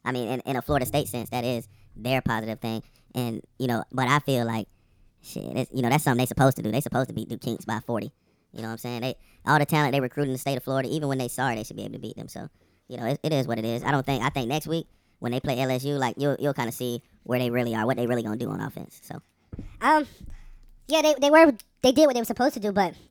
I mean, in, in a Florida State sense, that is their positive thing, and you know. But I feel like shit it's, you know that's something they supposed to do. They supposed to beat Duke Kings by forty, you know what I'm saying? They all the talent they recruit in the state of Florida, even when they sorry they should be able to beat them. So, you know, it, it is what it is. I don't think I think next week when they play LSU, like you'll you'll kind of see where they really are what they really gonna do on offense so um yeah they they were they did what they were supposed to do but